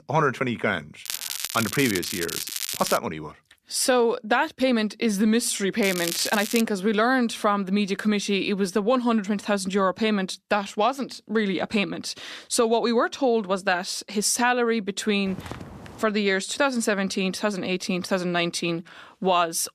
grand on the previous years. What's that money worth? so that payment is the mystery payment and i think as we learned from the media committee it was the 120000 euro payment that wasn't really a payment so what we were told was that his salary between for the years 2017 2018 2019 was